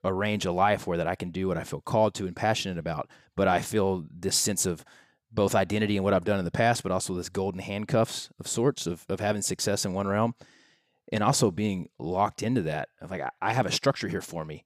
arrange a life where that i can do what i feel called to and passionate about but i feel this sense of both identity and what i've done in the past but also this golden handcuffs of sorts of, of having success in one realm and also being locked into that. Of like I have a structure here for me